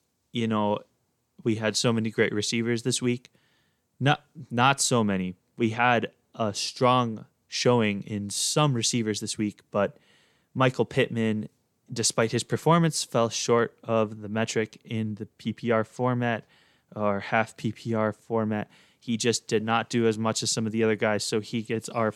you know we had so many great receivers this week? Not not so many. We had a strong showing in some receivers this week, but Michael Pittman, despite his performance fell short of the metric in the PPR format or half PPR format. He just did not do as much as some of the other guys, so he gets our